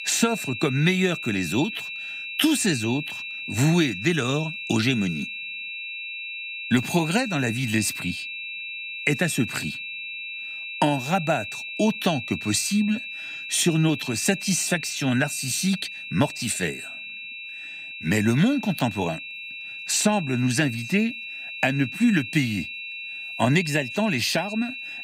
s'offre comme meilleur que les autres, tous ces autres voués dès lors aux gémonies. Le progrès dans la vie de l'esprit est à ce prix, en rabattre autant que possible sur notre satisfaction narcissique mortifère. Mais le monde contemporain semble nous inviter à ne plus le payer, en exaltant les charmes